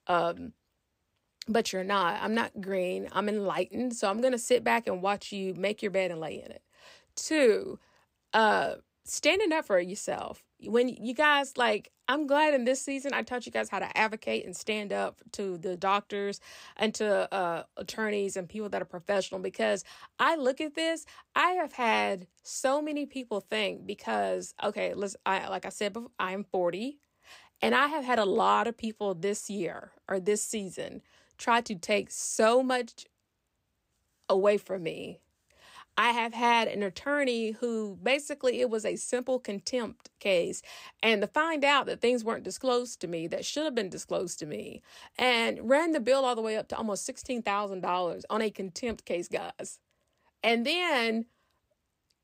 but you're not i'm not green i'm enlightened so i'm going to sit back and watch you make your bed and lay in it two uh standing up for yourself when you guys like i'm glad in this season i taught you guys how to advocate and stand up to the doctors and to uh, attorneys and people that are professional because i look at this i have had so many people think because okay let's i like i said before i'm 40 and i have had a lot of people this year or this season Tried to take so much away from me. I have had an attorney who basically it was a simple contempt case, and to find out that things weren't disclosed to me that should have been disclosed to me and ran the bill all the way up to almost sixteen thousand dollars on a contempt case, guys, and then.